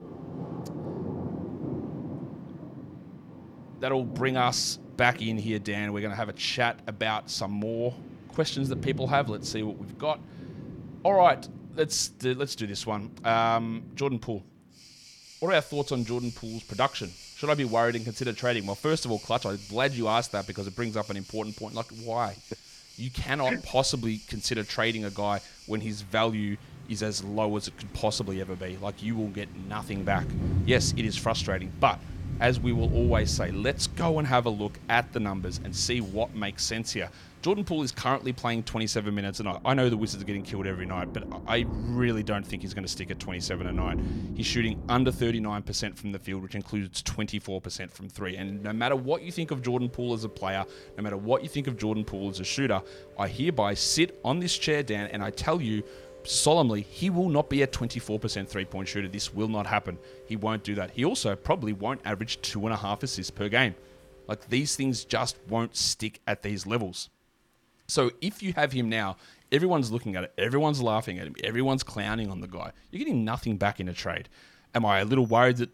That'll bring us back in here, Dan. We're going to have a chat about some more questions that people have. Let's see what we've got. All right, let's do, let's do this one. Um, Jordan Poole. What are our thoughts on Jordan Poole's production? Should I be worried and consider trading? Well, first of all, Clutch, I'm glad you asked that because it brings up an important point. Like, why? You cannot possibly consider trading a guy when his value is as low as it could possibly ever be. Like, you will get nothing back. Yes, it is frustrating, but. As we will always say, let's go and have a look at the numbers and see what makes sense here. Jordan Poole is currently playing 27 minutes a night. I know the wizards are getting killed every night, but I really don't think he's going to stick at 27 a night. He's shooting under 39% from the field, which includes 24% from three. And no matter what you think of Jordan Poole as a player, no matter what you think of Jordan Poole as a shooter, I hereby sit on this chair, Dan, and I tell you. Solemnly, he will not be a 24% three-point shooter. This will not happen. He won't do that. He also probably won't average two and a half assists per game. Like these things just won't stick at these levels. So if you have him now, everyone's looking at it, everyone's laughing at him, everyone's clowning on the guy. You're getting nothing back in a trade. Am I a little worried that